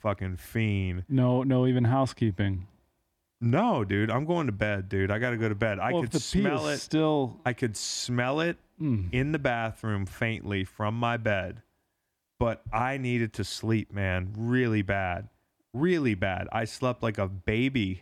fiend no no even housekeeping no dude i'm going to bed dude i gotta go to bed well, i could smell it still i could smell it mm. in the bathroom faintly from my bed but i needed to sleep man really bad really bad i slept like a baby